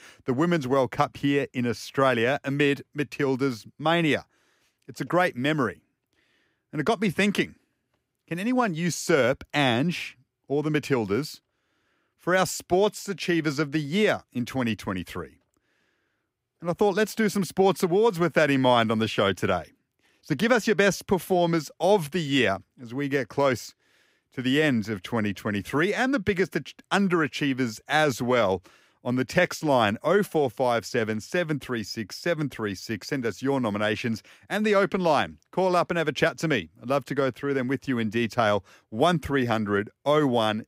the Women's World Cup here in Australia amid Matilda's Mania. It's a great memory. And it got me thinking can anyone usurp Ange or the Matildas for our Sports Achievers of the Year in 2023? And I thought, let's do some sports awards with that in mind on the show today. So give us your best performers of the year as we get close to the end of 2023 and the biggest underachievers as well. On the text line 0457 736 736, send us your nominations and the open line. Call up and have a chat to me. I'd love to go through them with you in detail. 1300 01